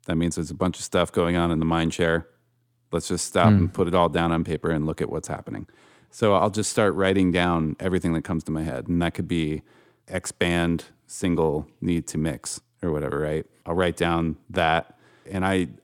that means there's a bunch of stuff going on in the mind chair let's just stop mm. and put it all down on paper and look at what's happening so i'll just start writing down everything that comes to my head and that could be x band single need to mix or whatever right i'll write down that and I,